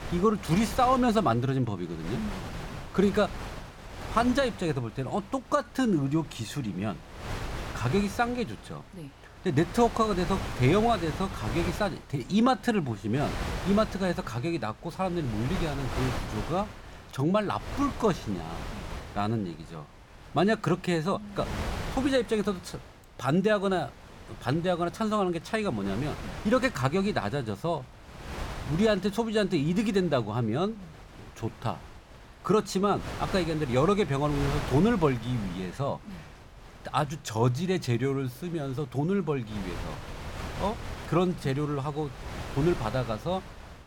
이거를 둘이 싸우면서 만들어진 법이거든요? 음, 음. 그러니까, 환자 입장에서 볼 때는, 어? 똑같은 의료 기술이면, 가격이 싼게 좋죠 네. 근데 네트워크화가 돼서 대형화돼서 가격이 싸 대, 이마트를 보시면 이마트가 해서 가격이 낮고 사람들이 몰리게 하는 그 구조가 정말 나쁠 것이냐라는 음. 얘기죠 만약 그렇게 해서 음. 그니까 소비자 입장에서도 반대하거나 반대하거나 찬성하는 게 차이가 뭐냐면 음. 이렇게 가격이 낮아져서 우리한테 소비자한테 이득이 된다고 하면 음. 좋다 그렇지만 아까 얘기한 대로 여러 개 병원을 운영해서 돈을 벌기 위해서 음. 아주 저질의 재료를 쓰면서 돈을 벌기 위해서, 어? 그런 재료를 하고 돈을 받아가서